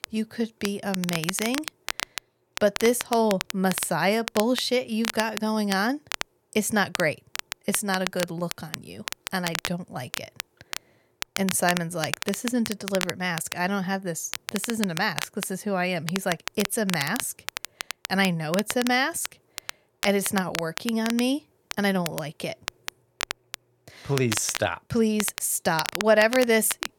you could be amazing but this whole messiah bullshit you've got going on it's not great it's not a good look on you and i don't like it and simon's like this isn't a deliberate mask i don't have this this isn't a mask this is who i am he's like it's a mask and i know it's a mask and it's not working on me and i don't like it please stop please stop whatever this